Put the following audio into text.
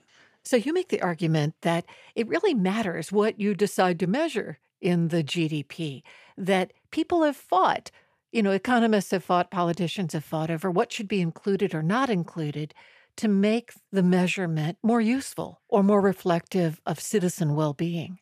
So you make the argument that it really matters what you decide to measure in the GDP, that people have fought, you know, economists have fought, politicians have fought over what should be included or not included to make the measurement more useful or more reflective of citizen well-being.